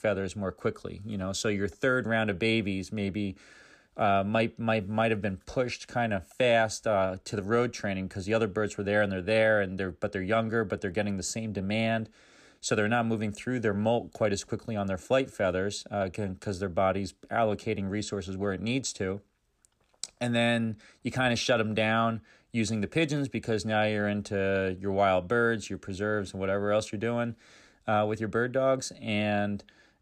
more quickly, you know. So your third round of babies maybe uh might might, might have been pushed kind of fast uh to the road training cuz the other birds were there and they're there and they're but they're younger, but they're getting the same demand. So they're not moving through their molt quite as quickly on their flight feathers, because uh, their body's allocating resources where it needs to. And then you kinda shut them down using the pigeons because now you're into your wild birds, your preserves, and whatever else you're doing uh, with your bird dogs. And